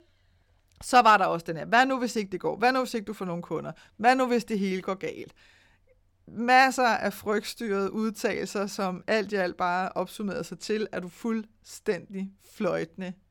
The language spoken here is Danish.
så var der også den her, hvad nu hvis ikke det går? Hvad nu hvis ikke du får nogle kunder? Hvad nu hvis det hele går galt? masser af frygtstyrede udtalelser, som alt i alt bare opsummerede sig til, at du fuldstændig fløjtende